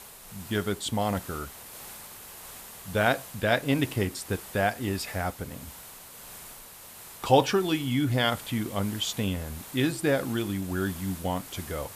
give its moniker that that indicates that that is happening culturally you have to understand is that really where you want to go